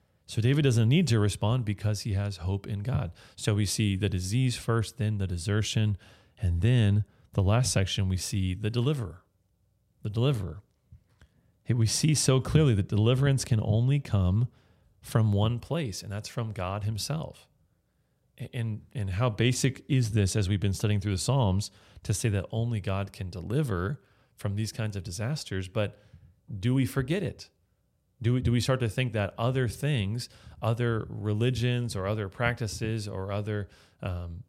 So David doesn't need to respond because he has hope in God. So we see the disease first, then the desertion, and then. The last section, we see the deliverer. The deliverer. Hey, we see so clearly that deliverance can only come from one place, and that's from God Himself. And, and how basic is this as we've been studying through the Psalms to say that only God can deliver from these kinds of disasters? But do we forget it? Do we, do we start to think that other things other religions or other practices or other um,